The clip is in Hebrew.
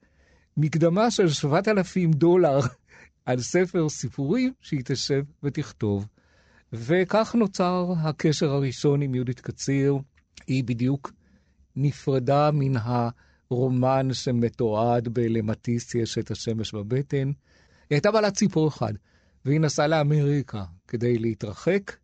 מקדמה של 7,000 דולר על ספר סיפורים שהיא תשב ותכתוב. וכך נוצר הקשר הראשון עם יהודית קציר, היא בדיוק נפרדה מן הרומן שמתועד בלמתיס יש את השמש בבטן. היא הייתה בעלת ציפור אחד, והיא נסעה לאמריקה כדי להתרחק,